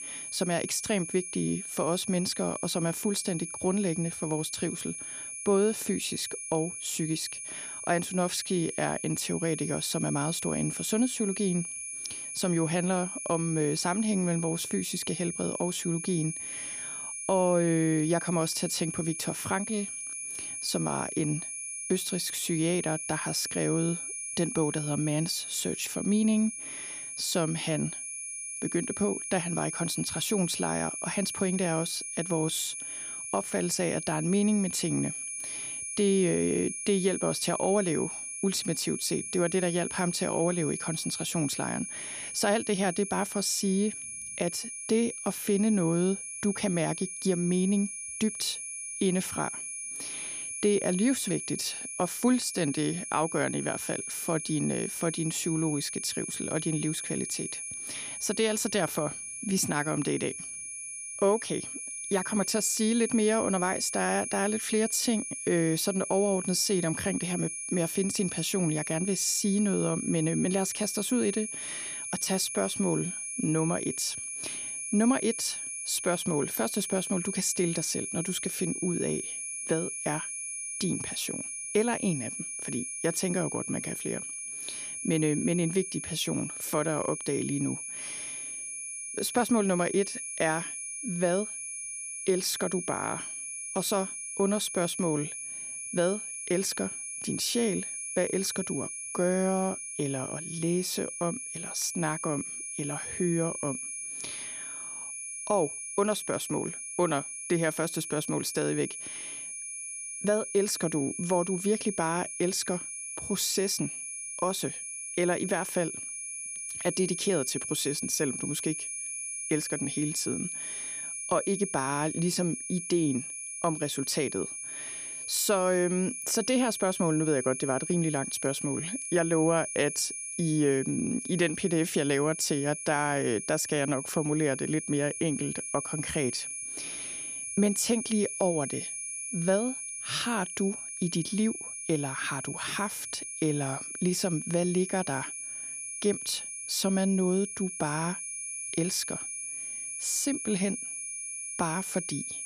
som er ekstremt vigtige for os mennesker, og som er fuldstændig grundlæggende for vores trivsel, både fysisk og psykisk. Og Antonovsky er en teoretiker, som er meget stor inden for sundhedspsykologien, som jo handler om øh, sammenhængen mellem vores fysiske helbred og psykologien. Og øh, jeg kommer også til at tænke på Viktor Frankl, som var en... Østrisk psykiater der har skrevet den bog der hedder Man's Search for Meaning som han begyndte på da han var i koncentrationslejr og hans pointe er også at vores opfattelse af at der er en mening med tingene det det hjælper os til at overleve ultimativt set det var det der hjalp ham til at overleve i koncentrationslejren så alt det her det er bare for at sige at det at finde noget du kan mærke giver mening dybt indefra det er livsvigtigt og fuldstændig afgørende i hvert fald for din, for din psykologiske trivsel og din livskvalitet. Så det er altså derfor, vi snakker om det i dag. Okay. Jeg kommer til at sige lidt mere undervejs. Der er, der er lidt flere ting øh, sådan overordnet set omkring det her med, med at finde sin passion, jeg gerne vil sige noget om. Men, men lad os kaste os ud i det og tage spørgsmål nummer et. Nummer et spørgsmål. Første spørgsmål, du kan stille dig selv, når du skal finde ud af, hvad er en passion. Eller en af dem. Fordi jeg tænker jo godt, man kan have flere. Men øh, men en vigtig passion for dig at opdage lige nu. Spørgsmål nummer et er, hvad elsker du bare? Og så underspørgsmål, hvad elsker din sjæl? Hvad elsker du at gøre, eller at læse om, eller snakke om, eller høre om? Og underspørgsmål, under det her første spørgsmål stadigvæk. Hvad elsker du? Hvor du virkelig bare elsker processen også, eller i hvert fald er dedikeret til processen, selvom du måske ikke elsker den hele tiden, og ikke bare ligesom ideen om resultatet. Så, øh, så det her spørgsmål nu ved jeg godt det var et rimelig langt spørgsmål. Jeg lover at i, øh, i den PDF jeg laver til jer der der skal jeg nok formulere det lidt mere enkelt og konkret. Men tænk lige over det, hvad har du i dit liv eller har du haft eller ligesom hvad ligger der gemt, som er noget du bare elsker, simpelthen bare fordi